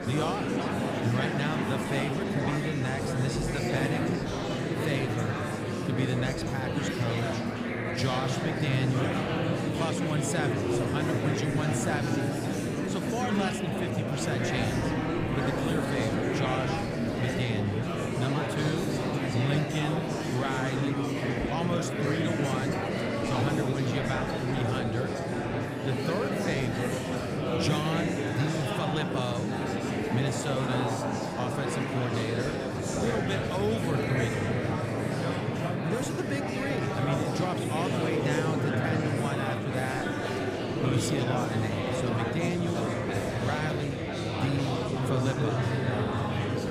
the odds and right now the favorite to be the next and this is the betting favorite to be the next packers coach josh mcdaniels plus 170 so 100 wins you 170 so far less than 50% chance but the clear favorite josh mcdaniels number two lincoln riley almost three to one so 100 wins you about 300 the third favorite john d filippo minnesota's offensive coordinator a little bit over three to one and those are the big three i mean it drops all the way down to 10 to 1 after that and you see a lot of names so mcdaniels riley d filippo